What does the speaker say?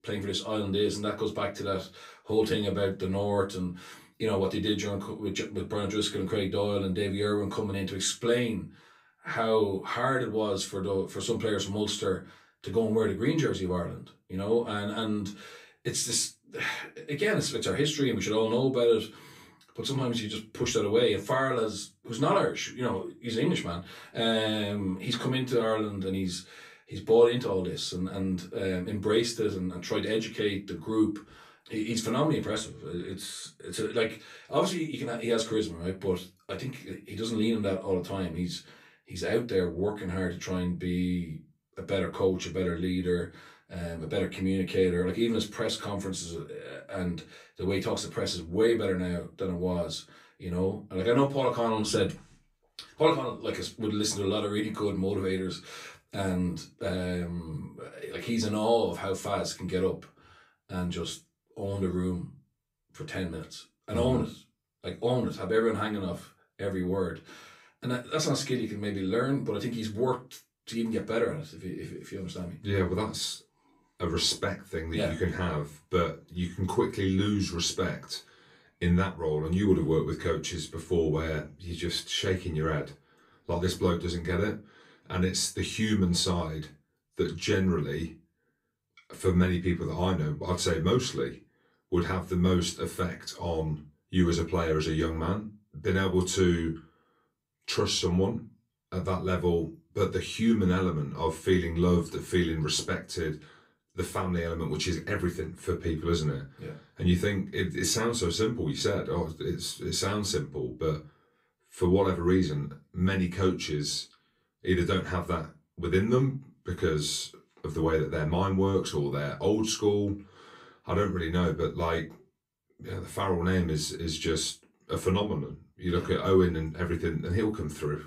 playing for this island is, and that goes back to that whole thing about the north and you know what they did during with, with Brian Driscoll and Craig Doyle and Davey Irwin coming in to explain how hard it was for the for some players from Ulster to go and wear the green jersey of Ireland. You know, and and it's just again, it's, it's our history, and we should all know about it. But sometimes you just push that away. And Farrell has, who's not Irish, you know, he's an Englishman. Um, he's come into Ireland and he's, he's bought into all this and, and, um, embraced it and, and tried to educate the group. He's phenomenally impressive. It's, it's a, like, obviously he can, he has charisma, right? But I think he doesn't lean on that all the time. He's, he's out there working hard to try and be. A better coach, a better leader, um, a better communicator. Like even his press conferences uh, and the way he talks to the press is way better now than it was. You know, and like I know Paul O'Connell said, Paul O'Connell like is, would listen to a lot of really good motivators, and um, like he's in awe of how Faz can get up and just own the room for ten minutes and mm-hmm. own it, like own it, have everyone hanging off every word, and that, that's not a skill you can maybe learn, but I think he's worked. To even get better at it, if, if, if you understand me. Yeah, well, that's a respect thing that yeah. you can have, but you can quickly lose respect in that role. And you would have worked with coaches before where you're just shaking your head like this bloke doesn't get it. And it's the human side that, generally, for many people that I know, I'd say mostly, would have the most effect on you as a player, as a young man, being able to trust someone at that level. But the human element of feeling loved, of feeling respected, the family element, which is everything for people, isn't it? Yeah. And you think it, it sounds so simple. You said, "Oh, it's, it sounds simple," but for whatever reason, many coaches either don't have that within them because of the way that their mind works, or they're old school. I don't really know, but like you know, the Farrell name is is just a phenomenon. You look yeah. at Owen and everything, and he'll come through.